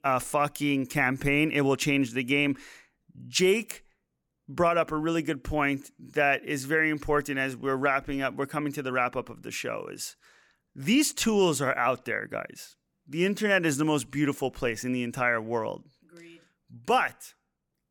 a fucking campaign it will change the game jake brought up a really good point that is very important as we're wrapping up we're coming to the wrap-up of the show is these tools are out there, guys. The internet is the most beautiful place in the entire world. Agreed. But,